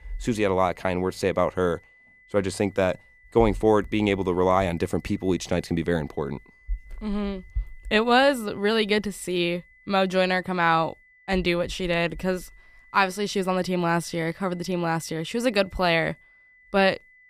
Susie had a lot of kind words to say about her. So I just think that going forward, being able to rely on different people each night is going to be very important. Mm-hmm. It was really good to see Mo Joyner come out and do what she did because obviously she was on the team last year, covered the team last year. She was a good player, but